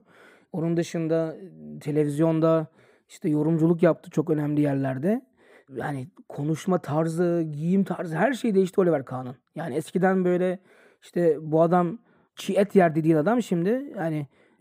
Onun dışında televizyonda işte yorumculuk yaptı çok önemli yerlerde. Yani konuşma tarzı, giyim tarzı her şey değişti Oliver Kahn'ın. Yani eskiden böyle işte bu adam çiğ et yer dediğin adam şimdi yani